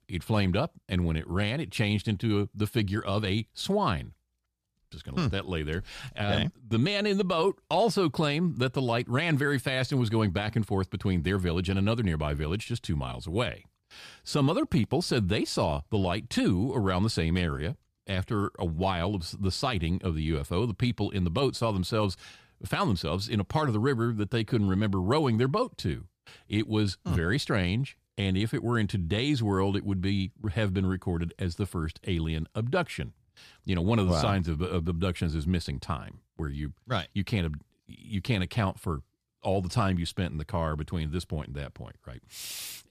it flamed up, and when it ran, it changed into a, the figure of a swine. Just going to hmm. let that lay there. Um, okay. The man in the boat also claimed that the light ran very fast and was going back and forth between their village and another nearby village just two miles away. Some other people said they saw the light too around the same area after a while of the sighting of the ufo the people in the boat saw themselves found themselves in a part of the river that they couldn't remember rowing their boat to it was uh-huh. very strange and if it were in today's world it would be have been recorded as the first alien abduction you know one of the wow. signs of, of abductions is missing time where you right. you can't you can't account for all the time you spent in the car between this point and that point right